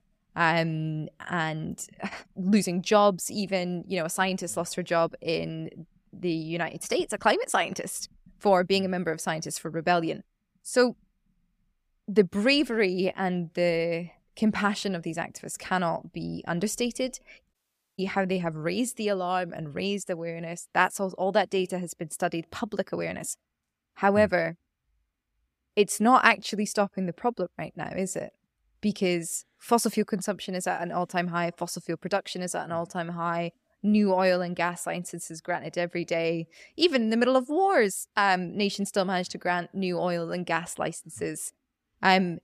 um, and losing jobs. Even, you know, a scientist lost her job in the United States, a climate scientist, for being a member of Scientists for Rebellion. So the bravery and the compassion of these activists cannot be understated how they have raised the alarm and raised awareness that's all, all that data has been studied public awareness however it's not actually stopping the problem right now is it because fossil fuel consumption is at an all-time high fossil fuel production is at an all-time high new oil and gas licenses granted every day even in the middle of wars um nations still manage to grant new oil and gas licenses um,